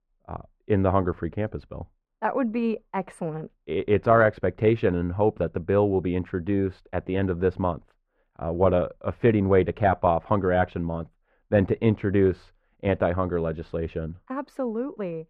uh, in the Hunger Free Campus Bill. That would be excellent. It's our expectation and hope that the bill will be introduced at the end of this month. Uh, what a, a fitting way to cap off Hunger Action Month than to introduce anti hunger legislation. Absolutely.